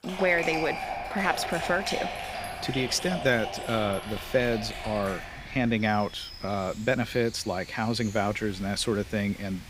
where they would perhaps prefer to. To the extent that uh, the feds are handing out uh, benefits like housing vouchers and that sort of thing, and